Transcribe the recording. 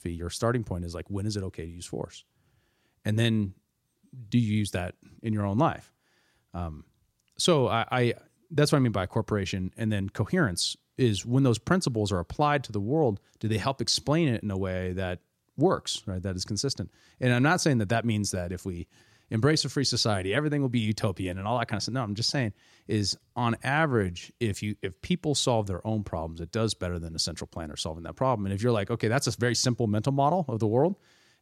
Your starting point is like, when is it okay to use force, and then do you use that in your own life? Um, so I—that's I, what I mean by corporation—and then coherence is when those principles are applied to the world. Do they help explain it in a way that works? Right, that is consistent. And I'm not saying that that means that if we embrace a free society, everything will be utopian and all that kind of stuff. No, I'm just saying is on average, if you if people solve their own problems, it does better than a central planner solving that problem. And if you're like, okay, that's a very simple mental model of the world.